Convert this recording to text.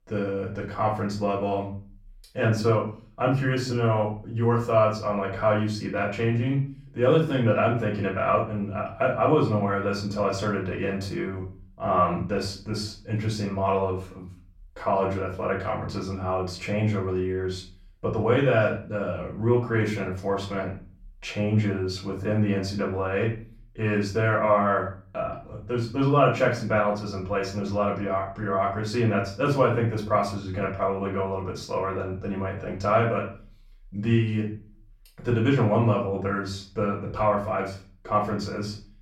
the the conference level and so i'm curious to know your thoughts on like how you see that changing the other thing that i'm thinking about and i, I wasn't aware of this until i started to dig into um, this this interesting model of, of college and athletic conferences and how it's changed over the years but the way that the uh, rule creation enforcement changes within the ncaa is there are uh, there's there's a lot of checks and balances in place, and there's a lot of bureaucracy, and that's that's why I think this process is going to probably go a little bit slower than, than you might think, Ty. But the the Division One level, there's the the Power Five conferences,